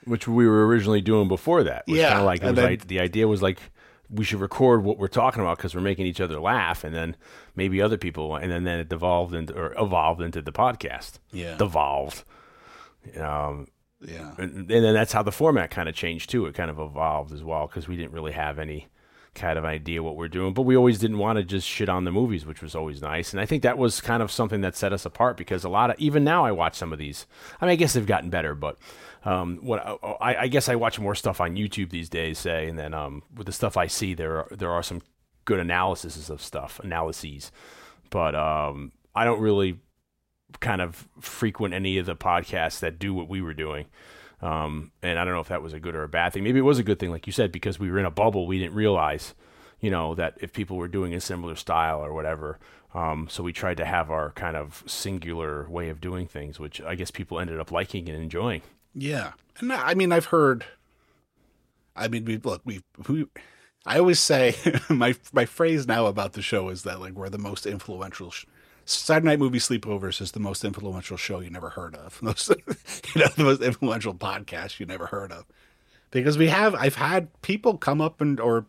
Which we were originally doing before that. Which yeah. Like, then, like, the idea was like we should record what we're talking about because we're making each other laugh and then maybe other people, and then, then it devolved into, or evolved into the podcast. Yeah. Devolved. Um, yeah. And, and then that's how the format kind of changed too. It kind of evolved as well because we didn't really have any, kind of idea what we're doing but we always didn't want to just shit on the movies which was always nice and I think that was kind of something that set us apart because a lot of even now I watch some of these I mean I guess they've gotten better but um what I, I guess I watch more stuff on YouTube these days say and then um with the stuff I see there are, there are some good analyses of stuff analyses but um I don't really kind of frequent any of the podcasts that do what we were doing um, and I don't know if that was a good or a bad thing. Maybe it was a good thing. Like you said, because we were in a bubble, we didn't realize, you know, that if people were doing a similar style or whatever. Um, so we tried to have our kind of singular way of doing things, which I guess people ended up liking and enjoying. Yeah. And I, I mean, I've heard, I mean, we, look, we, we I always say my, my phrase now about the show is that like, we're the most influential sh- Saturday Night Movie Sleepovers is the most influential show you never heard of. Most you know, the most influential podcast you never heard of. Because we have I've had people come up and or